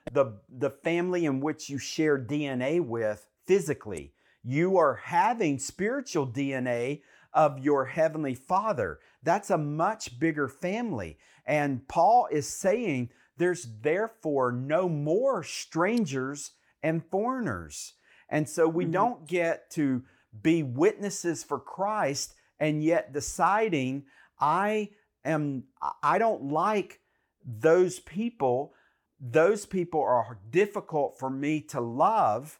the, the family in which you share DNA with physically. You are having spiritual DNA of your heavenly father. That's a much bigger family. And Paul is saying, there's therefore no more strangers and foreigners. And so we mm-hmm. don't get to, be witnesses for christ and yet deciding i am i don't like those people those people are difficult for me to love